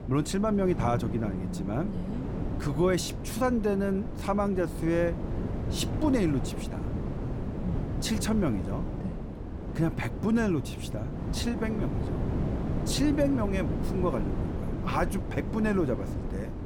물론 7만 명이 네. 다 저기는 아니겠지만 네. 그거에 10, 추산되는 사망자 수의 10분의 1로 칩시다. 음. 7,000명이죠. 네. 그냥 100분의 1로 칩시다. 700명이죠. 700명의 목숨과 관련된 거예요. 아. 아주 100분의 1로 잡았을